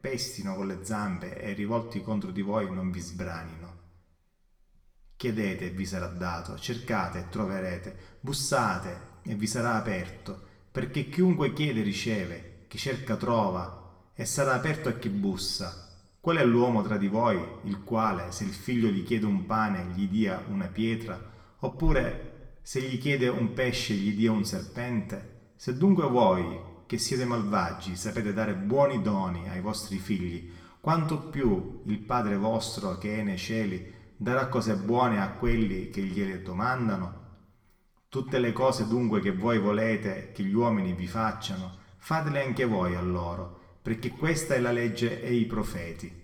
pestino con le zampe e rivolti contro di voi non vi sbranino. Chiedete e vi sarà dato, cercate e troverete, bussate e vi sarà aperto, perché chiunque chiede riceve, chi cerca trova e sarà aperto a chi bussa. Qual è l'uomo tra di voi, il quale se il figlio gli chiede un pane gli dia una pietra, oppure se gli chiede un pesce gli dia un serpente? Se dunque voi che siete malvagi sapete dare buoni doni ai vostri figli, quanto più il Padre vostro che è nei cieli darà cose buone a quelli che gliele domandano? Tutte le cose dunque che voi volete che gli uomini vi facciano, fatele anche voi a loro. Perché questa è la legge e i profeti.